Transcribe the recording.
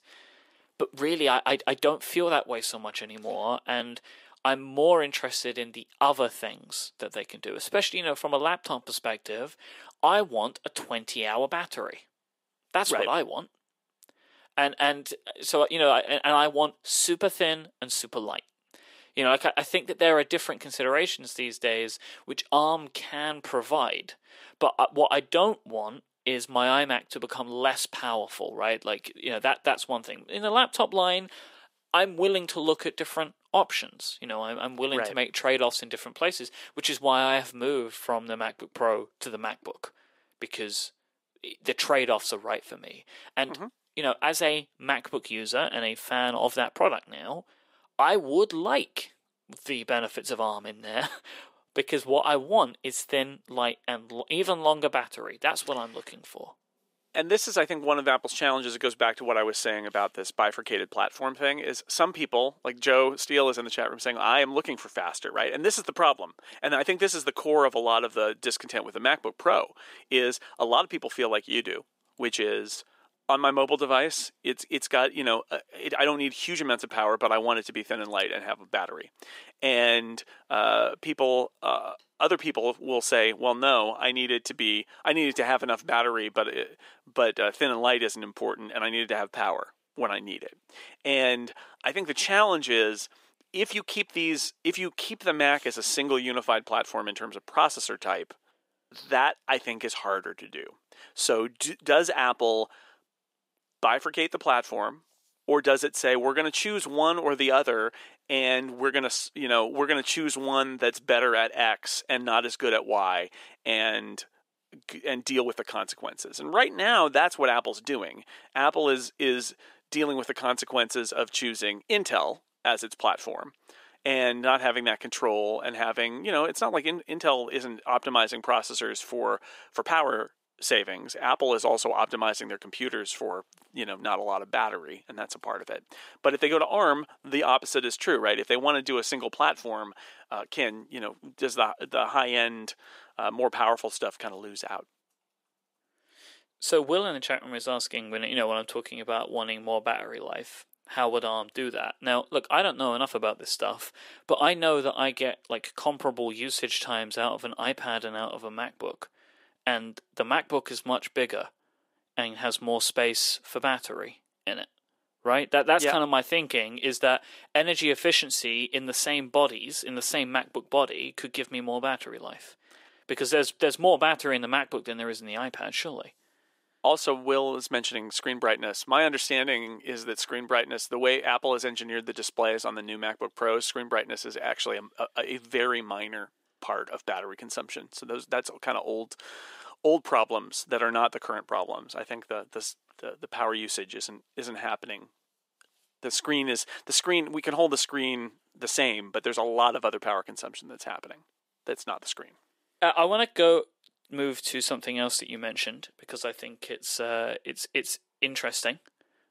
but really I, I, I don't feel that way so much anymore and i'm more interested in the other things that they can do especially you know from a laptop perspective i want a 20 hour battery that's right. what i want and and so you know I, and i want super thin and super light you know like i think that there are different considerations these days which arm can provide but what i don't want is my imac to become less powerful right like you know that, that's one thing in the laptop line i'm willing to look at different options you know i'm willing right. to make trade-offs in different places which is why i have moved from the macbook pro to the macbook because the trade-offs are right for me and mm-hmm. you know as a macbook user and a fan of that product now i would like the benefits of arm in there because what i want is thin light and l- even longer battery that's what i'm looking for and this is i think one of apple's challenges it goes back to what i was saying about this bifurcated platform thing is some people like joe steele is in the chat room saying i am looking for faster right and this is the problem and i think this is the core of a lot of the discontent with the macbook pro is a lot of people feel like you do which is on my mobile device, it's it's got you know it, I don't need huge amounts of power, but I want it to be thin and light and have a battery. And uh, people, uh, other people will say, well, no, I need it to be, I need it to have enough battery, but it, but uh, thin and light isn't important, and I needed to have power when I need it. And I think the challenge is if you keep these, if you keep the Mac as a single unified platform in terms of processor type, that I think is harder to do. So do, does Apple? bifurcate the platform or does it say we're going to choose one or the other and we're going to you know we're going to choose one that's better at x and not as good at y and and deal with the consequences and right now that's what apple's doing apple is is dealing with the consequences of choosing intel as its platform and not having that control and having you know it's not like in, intel isn't optimizing processors for for power Savings. Apple is also optimizing their computers for you know not a lot of battery, and that's a part of it. But if they go to ARM, the opposite is true, right? If they want to do a single platform, uh, can you know does the the high end, uh, more powerful stuff kind of lose out? So Will in the chat room is asking when you know when I'm talking about wanting more battery life, how would ARM do that? Now look, I don't know enough about this stuff, but I know that I get like comparable usage times out of an iPad and out of a MacBook. And the MacBook is much bigger and has more space for battery in it, right? That that's yeah. kind of my thinking is that energy efficiency in the same bodies in the same MacBook body could give me more battery life, because there's there's more battery in the MacBook than there is in the iPad, surely. Also, Will is mentioning screen brightness. My understanding is that screen brightness, the way Apple has engineered the displays on the new MacBook Pros, screen brightness is actually a, a, a very minor part of battery consumption. So those that's kind of old. Old problems that are not the current problems. I think the, the the the power usage isn't isn't happening. The screen is the screen. We can hold the screen the same, but there's a lot of other power consumption that's happening. That's not the screen. Uh, I want to go move to something else that you mentioned because I think it's uh, it's it's interesting,